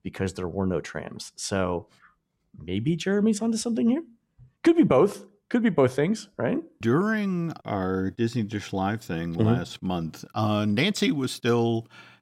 because there were no trams. So maybe Jeremy's onto something here. Could be both. Could be both things, right? During our Disney Dish Live thing mm-hmm. last month, uh, Nancy was still